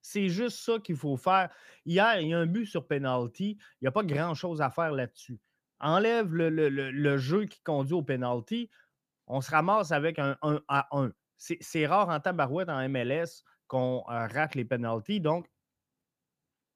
C'est juste ça qu'il faut faire. Hier, il y a un but sur penalty, il n'y a pas grand-chose à faire là-dessus. Enlève le, le, le, le jeu qui conduit au penalty, on se ramasse avec un 1 à 1. C'est, c'est rare en tabarouette, en MLS, qu'on euh, rate les penalties, donc.